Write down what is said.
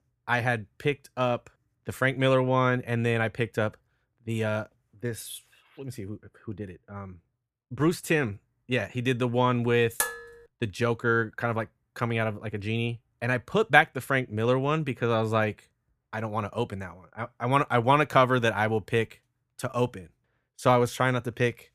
I had picked up the Frank Miller one. And then I picked up the uh this let me see who who did it. Um Bruce Tim. Yeah he did the one with the Joker kind of like coming out of like a genie and i put back the frank miller one because i was like i don't want to open that one I, I want I want a cover that i will pick to open so i was trying not to pick